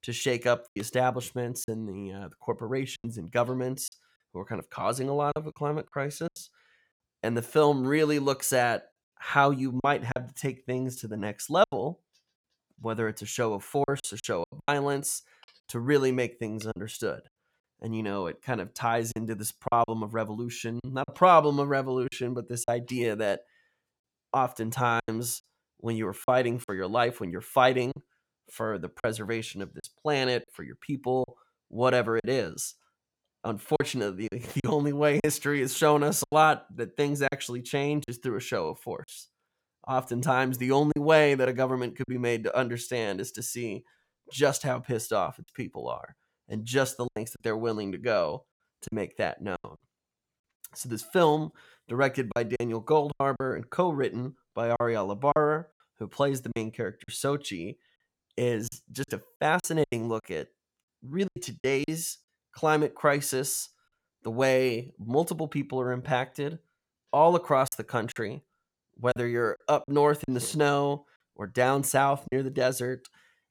to shake up the establishments and the, uh, the corporations and governments who are kind of causing a lot of a climate crisis. And the film really looks at how you might have to take things to the next level, whether it's a show of force, a show of violence, to really make things understood. And, you know, it kind of ties into this problem of revolution, not a problem of revolution, but this idea that. Oftentimes, when you are fighting for your life, when you're fighting for the preservation of this planet, for your people, whatever it is, unfortunately, the only way history has shown us a lot that things actually change is through a show of force. Oftentimes, the only way that a government could be made to understand is to see just how pissed off its people are and just the lengths that they're willing to go to make that known so this film directed by daniel goldharbour and co-written by ariella barra who plays the main character sochi is just a fascinating look at really today's climate crisis the way multiple people are impacted all across the country whether you're up north in the snow or down south near the desert